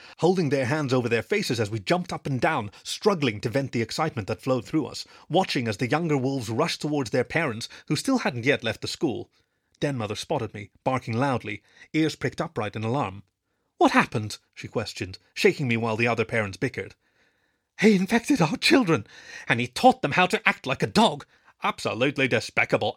holding their hands over their faces as we jumped up and down, struggling to vent the excitement that flowed through us, watching as the younger wolves rushed towards their parents, who still hadn't yet left the school. Den Mother spotted me, barking loudly, ears pricked upright in alarm. "'What happened?' she questioned, shaking me while the other parents bickered. "'He infected our children, and he taught them how to act like a dog. "'Absolutely despicable!